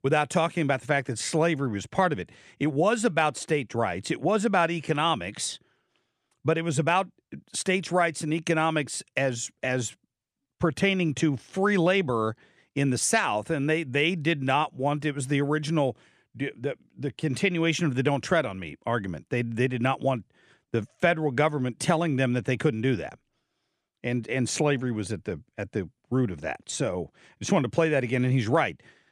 without talking about the fact that slavery was part of it it was about state rights it was about economics but it was about states rights and economics as as Pertaining to free labor in the South, and they they did not want it was the original the the continuation of the "Don't Tread on Me" argument. They they did not want the federal government telling them that they couldn't do that, and and slavery was at the at the root of that. So I just wanted to play that again. And he's right;